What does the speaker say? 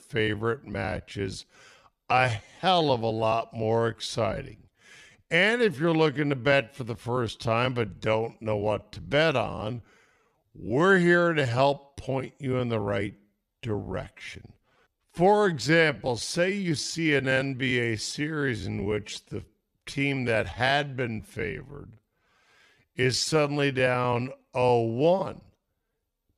favorite matches a hell of a lot more exciting. And if you're looking to bet for the first time but don't know what to bet on, we're here to help point you in the right direction. For example, say you see an NBA series in which the team that had been favored is suddenly down